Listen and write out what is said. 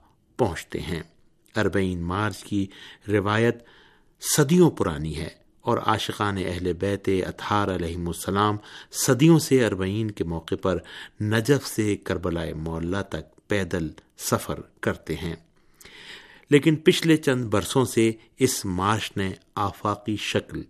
پہنچتے ہیں عربئی مارچ کی روایت صدیوں پرانی ہے اور عاشقان اہل بیت اتحار علیہ السلام صدیوں سے اربعین کے موقع پر نجف سے کربلا مولا تک پیدل سفر کرتے ہیں لیکن پچھلے چند برسوں سے اس مارچ نے آفاقی شکل